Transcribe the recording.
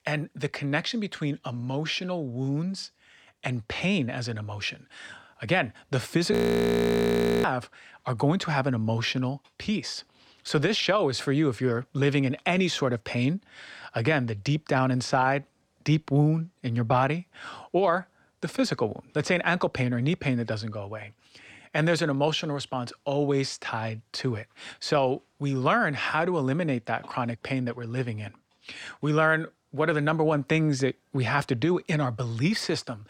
and the connection between emotional wounds and pain as an emotion. Again, the physical have are going to have an emotional piece. So, this show is for you if you're living in any sort of pain. Again, the deep down inside, deep wound in your body, or the physical wound. Let's say an ankle pain or a knee pain that doesn't go away. And there's an emotional response always tied to it. So, we learn how to eliminate that chronic pain that we're living in. We learn what are the number one things that we have to do in our belief system,